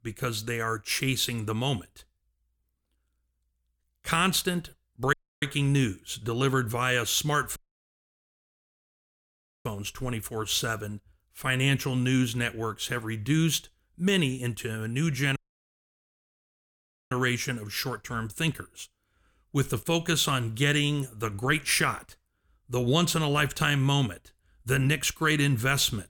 because they are chasing the moment constant breaking news delivered via smartphones 24 7. Financial news networks have reduced many into a new generation of short term thinkers. With the focus on getting the great shot, the once in a lifetime moment, the next great